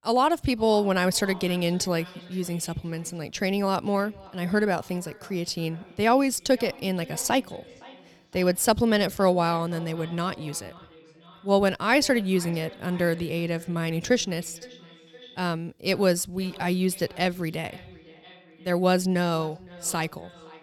a lot of people, when I was started getting into like using supplements and like training a lot more, and I heard about things like creatine, they always took it in like a cycle. They would supplement it for a while and then they would not use it. Well, when I started using it under the aid of my nutritionist, um, it was we I used it every day. There was no cycle,